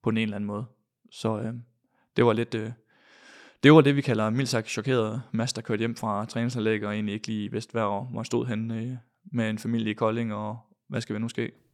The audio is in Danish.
på en eller anden måde. Så øh, det var lidt, øh, det var det, vi kalder mildt sagt chokeret. Mads, der kørte hjem fra træningsanlæg og egentlig ikke lige vidste, hver år, hvor jeg stod henne øh, med en familie i Kolding, og hvad skal vi nu ske?